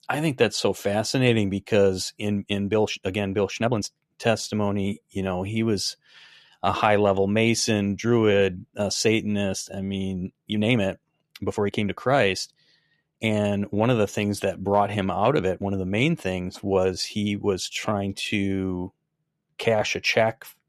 I think that's so fascinating because in in Bill again, Bill Schneblen's testimony, you know, he was. A high level Mason, Druid, a Satanist, I mean, you name it, before he came to Christ. And one of the things that brought him out of it, one of the main things was he was trying to cash a check